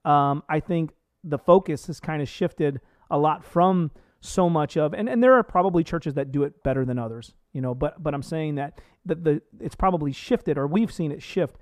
um, i think the focus has kind of shifted a lot from so much of and, and there are probably churches that do it better than others you know but but i'm saying that the, the it's probably shifted or we've seen it shift